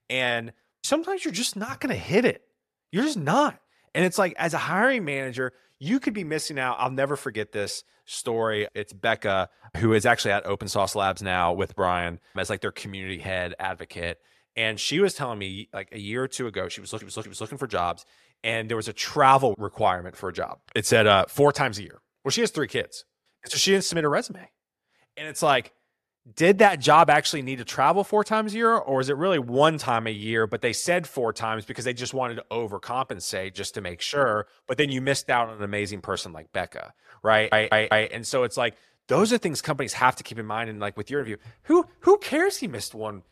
And sometimes you're just not going to hit it. You're just not. And it's like, as a hiring manager, you could be missing out. I'll never forget this story. It's Becca, who is actually at Open Source Labs now with Brian as like their community head advocate, and she was telling me like a year or two ago she was looking for jobs, and there was a travel requirement for a job. It said uh, four times a year. Well, she has three kids, and so she didn't submit a resume, and it's like. Did that job actually need to travel four times a year, or is it really one time a year? But they said four times because they just wanted to overcompensate just to make sure. But then you missed out on an amazing person like Becca, right? And so it's like, those are things companies have to keep in mind. And like with your interview, who, who cares he missed one